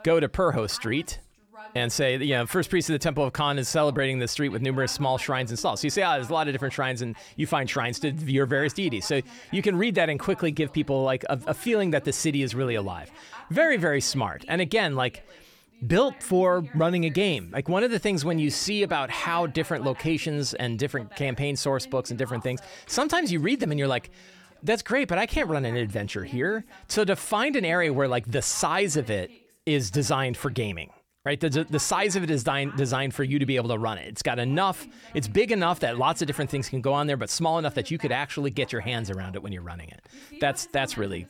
go to Perho street and say, you know, first priest of the Temple of Khan is celebrating the street with numerous small shrines and stalls. So you say, ah, oh, there's a lot of different shrines and you find shrines to your various deities. So you can read that and quickly give people like a, a feeling that the city is really alive. Very, very smart. And again, like built for running a game. Like one of the things when you see about how different locations and different campaign source books and different things, sometimes you read them and you're like, that's great, but I can't run an adventure here. So to find an area where like the size of it is designed for gaming. Right, the, the size of it is designed design for you to be able to run it. It's got enough it's big enough that lots of different things can go on there, but small enough that you could actually get your hands around it when you're running it. That's that's really